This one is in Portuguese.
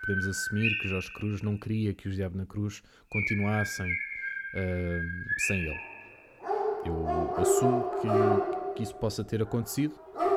podemos assumir que Jorge Cruz não queria que os Diabo na Cruz continuassem um, sem ele. Eu assumo que, que isso possa ter acontecido,